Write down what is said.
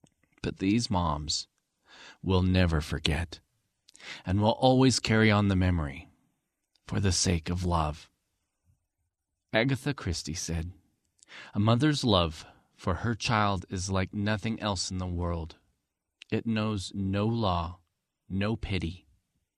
But these moms will never forget and will always carry on the memory for the sake of love. Agatha Christie said A mother's love for her child is like nothing else in the world. It knows no law, no pity.